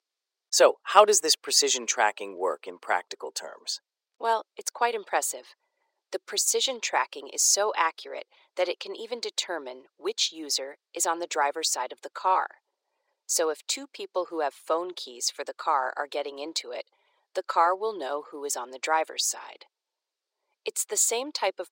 So, how does this precision tracking work in practical terms? well it's quite impressive the precision tracking is so accurate that it can even determine which user is on the driver's side of the car so if two people who have phone keys for the car are getting into it the car will know who is on the driver's side it's the same type of